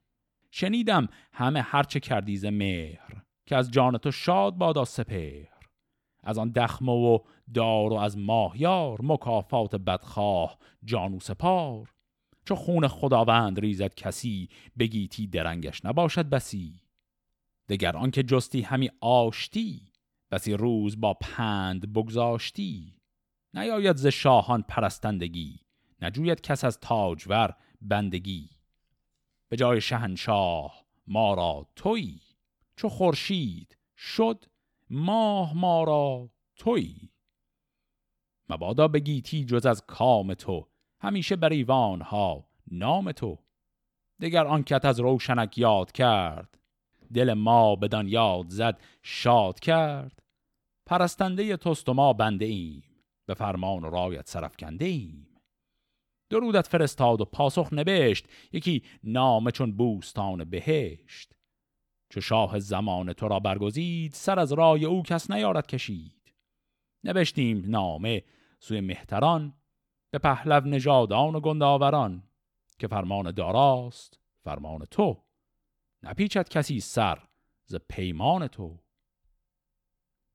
شنیدم همه هرچه کردیز مهر که از جان تو شاد بادا سپهر از آن دخم و دار و از ماهیار مکافات بدخواه جان و سپار چو خون خداوند ریزد کسی بگیتی درنگش نباشد بسی دگر آنکه جستی همی آشتی بسی روز با پند بگذاشتی نیاید ز شاهان پرستندگی نجوید کس از تاجور بندگی به جای شهنشاه ما را تویی چو خورشید شد ماه ما را توی مبادا بگیتی جز از کام تو همیشه بر ها نام تو دگر آن از روشنک یاد کرد دل ما بدان یاد زد شاد کرد پرستنده ی توست و ما بنده ایم به فرمان و رایت صرف کنده ایم درودت فرستاد و پاسخ نبشت یکی نامه چون بوستان بهشت چو شاه زمان تو را برگزید سر از رای او کس نیارد کشید نوشتیم نامه سوی مهتران به پهلو نژادان و گنداوران که فرمان داراست فرمان تو نپیچد کسی سر ز پیمان تو